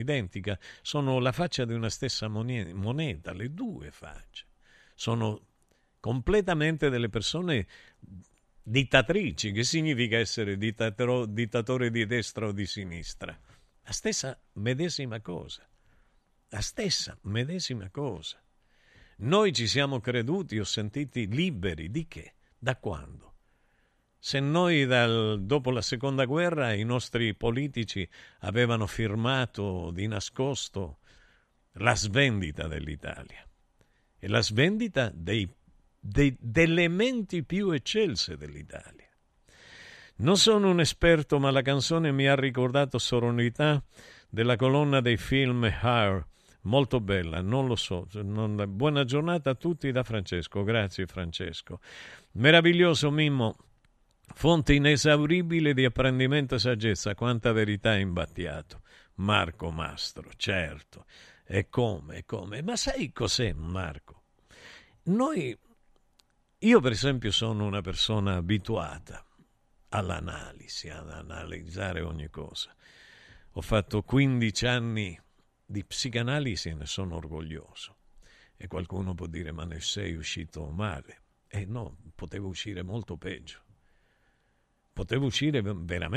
sono la faccia di una stessa moneta, moneta le due facce. Sono completamente delle persone dittatrici, che significa essere dittatro, dittatore di destra o di sinistra? La stessa medesima cosa. La stessa medesima cosa. Noi ci siamo creduti o sentiti liberi, di che? Da quando? se noi dal, dopo la seconda guerra i nostri politici avevano firmato di nascosto la svendita dell'Italia e la svendita dei, dei, delle menti più eccelse dell'Italia. Non sono un esperto, ma la canzone mi ha ricordato Soronità della colonna dei film Har, molto bella, non lo so. Buona giornata a tutti da Francesco, grazie Francesco. Meraviglioso, Mimmo Fonte inesauribile di apprendimento e saggezza. Quanta verità ha imbattiato Marco Mastro, certo. E come, come, ma sai cos'è Marco? Noi, io, per esempio, sono una persona abituata all'analisi, ad analizzare ogni cosa. Ho fatto 15 anni di psicanalisi e ne sono orgoglioso. E qualcuno può dire: Ma ne sei uscito male? E no, potevo uscire molto peggio. Potevo uscire